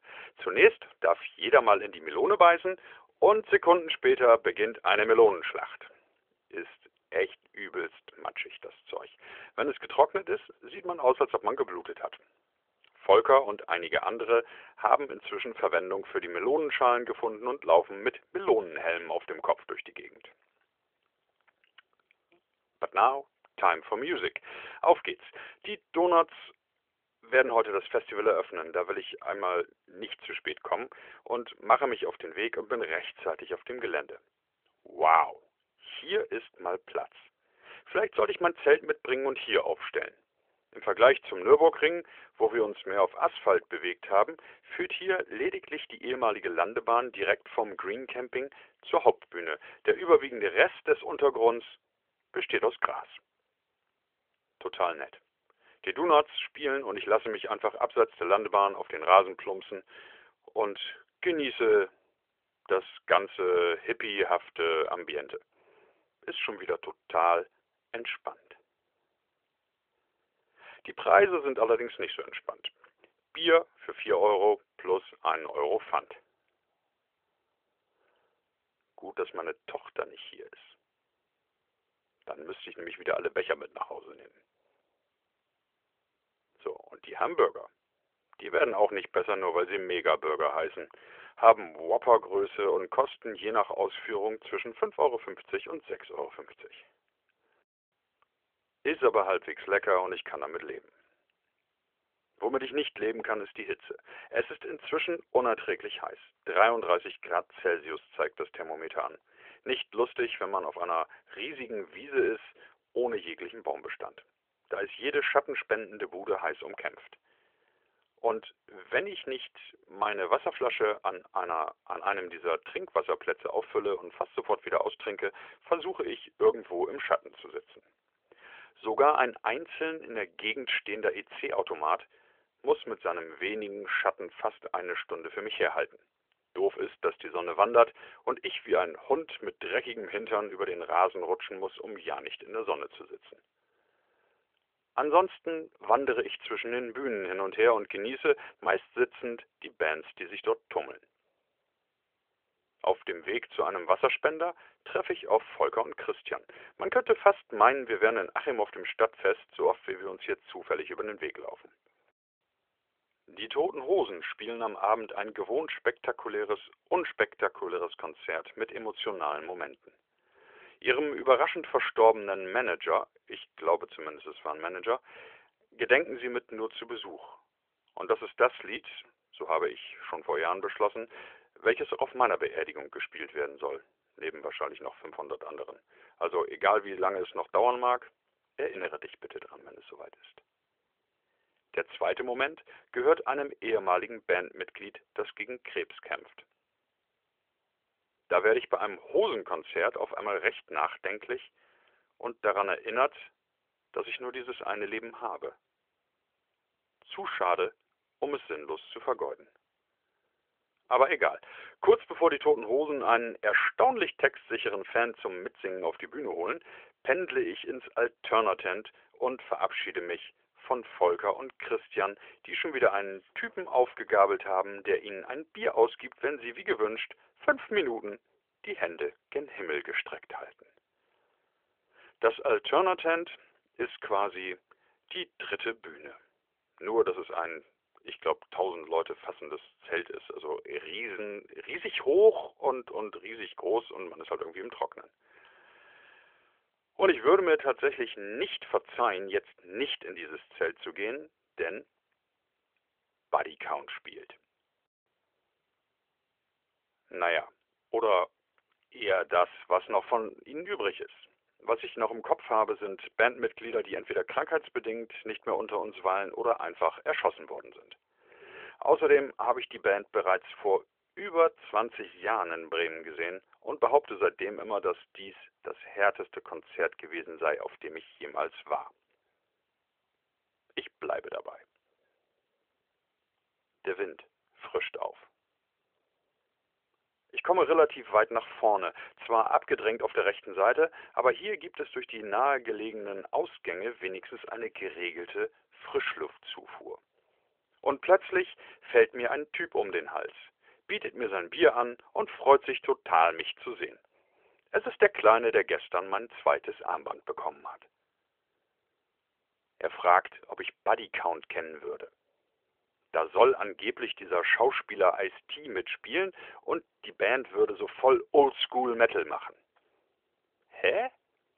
Zunächst darf jeder mal in die Melone beißen und Sekunden später beginnt eine Melonenschlacht. Ist echt übelst matschig, das Zeug. Wenn es getrocknet ist, sieht man aus, als ob man geblutet hat. Volker und einige andere haben inzwischen Verwendung für die Melonenschalen gefunden und laufen mit Melonenhelmen auf dem Kopf durch die Gegend. But now Time for Music. Auf geht's. Die Donuts werden heute das Festival eröffnen. Da will ich einmal nicht zu spät kommen und mache mich auf den Weg und bin rechtzeitig auf dem Gelände. Wow, hier ist mal Platz. Vielleicht sollte ich mein Zelt mitbringen und hier aufstellen. Im Vergleich zum Nürburgring, wo wir uns mehr auf Asphalt bewegt haben, führt hier lediglich die ehemalige Landebahn direkt vom Green Camping zur Hauptbühne. Der überwiegende Rest des Untergrunds besteht aus Gras. Total nett. Die Donuts spielen und ich lasse mich einfach abseits der Landebahn auf den Rasen plumpsen und genieße das ganze hippiehafte Ambiente. Ist schon wieder total entspannt. Die Preise sind allerdings nicht so entspannt. Bier für 4 Euro plus 1 Euro Pfand. Gut, dass meine Tochter nicht hier ist. Dann müsste ich nämlich wieder alle Becher mit nach Hause nehmen. So, und die Hamburger, die werden auch nicht besser, nur weil sie mega heißen, haben Whopper-Größe und kosten je nach Ausführung zwischen 5,50 Euro und 6,50 Euro. Ist aber halbwegs lecker und ich kann damit leben. Womit ich nicht leben kann, ist die Hitze. Es ist inzwischen unerträglich heiß. 33 Grad Celsius zeigt das Thermometer an. Nicht lustig, wenn man auf einer riesigen Wiese ist, ohne jeglichen Baumbestand. Da ist jede schattenspendende Bude heiß umkämpft. Und wenn ich nicht meine Wasserflasche an, einer, an einem dieser Trinkwasserplätze auffülle und fast sofort wieder austrinke, versuche ich irgendwo im Schatten zu sitzen. Sogar ein einzeln in der Gegend stehender EC-Automat muss mit seinem wenigen Schatten fast eine Stunde für mich herhalten. Doof ist, dass die Sonne wandert und ich wie ein Hund mit dreckigem Hintern über den Rasen rutschen muss, um ja nicht in der Sonne zu sitzen. Ansonsten wandere ich zwischen den Bühnen hin und her und genieße, meist sitzend, die Bands, die sich dort tummeln. Auf dem Weg zu einem Wasserspender treffe ich auf Volker und Christian. Man könnte fast meinen, wir wären in Achim auf dem Stadtfest, so oft wie wir uns hier zufällig über den Weg laufen. Die Toten Hosen spielen am Abend ein gewohnt spektakuläres, unspektakuläres Konzert mit emotionalen Momenten. Ihrem überraschend verstorbenen Manager ich glaube zumindest, es war ein Manager, gedenken sie mit nur zu Besuch. Und das ist das Lied, so habe ich schon vor Jahren beschlossen, welches auf meiner Beerdigung gespielt werden soll, neben wahrscheinlich noch 500 anderen. Also egal, wie lange es noch dauern mag, erinnere dich bitte dran, wenn es soweit ist. Der zweite Moment gehört einem ehemaligen Bandmitglied, das gegen Krebs kämpft. Da werde ich bei einem Hosenkonzert auf einmal recht nachdenklich, und daran erinnert, dass ich nur dieses eine Leben habe. Zu schade, um es sinnlos zu vergeuden. Aber egal. Kurz bevor die toten Hosen einen erstaunlich textsicheren Fan zum Mitsingen auf die Bühne holen, pendle ich ins Alternatent und verabschiede mich von Volker und Christian, die schon wieder einen Typen aufgegabelt haben, der ihnen ein Bier ausgibt, wenn sie wie gewünscht fünf Minuten die Hände gen Himmel gestreckt halten. Das Alternatent ist quasi die dritte Bühne. Nur dass es ein, ich glaube, tausend Leute fassendes Zelt ist. Also riesen, riesig hoch und, und riesig groß und man ist halt irgendwie im Trocknen. Und ich würde mir tatsächlich nicht verzeihen, jetzt nicht in dieses Zelt zu gehen, denn Buddy Count spielt. Naja, oder eher das, was noch von Ihnen übrig ist. Was ich noch im Kopf habe, sind Bandmitglieder, die entweder krankheitsbedingt nicht mehr unter uns weilen oder einfach erschossen worden sind. Außerdem habe ich die Band bereits vor über 20 Jahren in Bremen gesehen und behaupte seitdem immer, dass dies das härteste Konzert gewesen sei, auf dem ich jemals war. Ich bleibe dabei. Der Wind frischt auf. Ich komme relativ weit nach vorne, zwar abgedrängt auf der rechten Seite, aber hier gibt es durch die nahegelegenen Ausgänge wenigstens eine geregelte Frischluftzufuhr. Und plötzlich fällt mir ein Typ um den Hals, bietet mir sein Bier an und freut sich total, mich zu sehen. Es ist der Kleine, der gestern mein zweites Armband bekommen hat. Er fragt, ob ich Buddy Count kennen würde. Da soll angeblich dieser Schauspieler Ice-T mitspielen und die Band würde so voll Oldschool-Metal machen. Hä?